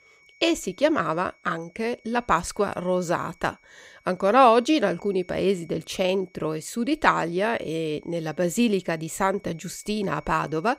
E si chiamava anche la Pasqua Rosata. Ancora oggi, in alcuni paesi del centro e sud Italia e nella basilica di Santa Giustina a Padova,